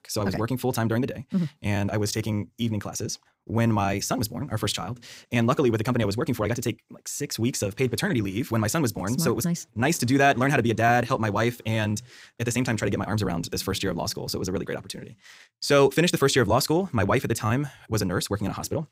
so i was okay. working full-time during the day mm-hmm. and i was taking evening classes when my son was born our first child and luckily, with the company I was working for, I got to take like six weeks of paid paternity leave when my son was born. Smart. So it was nice. nice to do that, learn how to be a dad, help my wife, and at the same time, try to get my arms around this first year of law school. So it was a really great opportunity. So, finished the first year of law school. My wife at the time was a nurse working in a hospital.